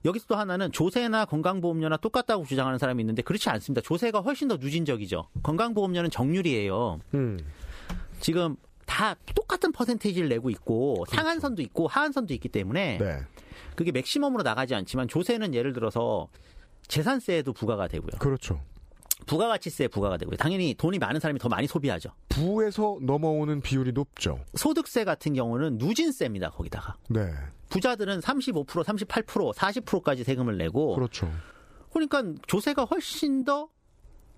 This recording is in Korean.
여기서 또 하나는 조세나 건강보험료나 똑같다고 주장하는 사람이 있는데 그렇지 않습니다. 조세가 훨씬 더 누진적이죠. 건강보험료는 정률이에요. 음. 지금 다 똑같은 퍼센테이지를 내고 있고 그렇죠. 상한선도 있고 하한선도 있기 때문에 네. 그게 맥시멈으로 나가지 않지만 조세는 예를 들어서 재산세에도 부과가 되고요. 그렇죠. 부가가치세에 부과가 되고요. 당연히 돈이 많은 사람이 더 많이 소비하죠. 부에서 넘어오는 비율이 높죠. 소득세 같은 경우는 누진세입니다. 거기다가. 네. 부자들은 35% 38% 40%까지 세금을 내고, 그렇죠. 그러니까 조세가 훨씬 더